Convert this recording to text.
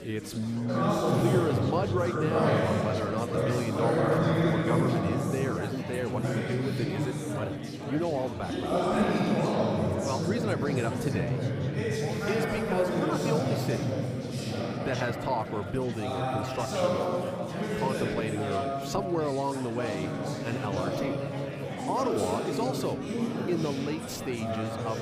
It's m- clear as mud right now about whether or not the billion dollars from the Ford government is there or isn't there. What can we do with it? Is it whatever? You know, all the background of this, right? Well, the reason I bring it up today is because we're not the only city that has talk or building or construction or contemplating or somewhere along the way an LRT. Ottawa is also. In the late stages of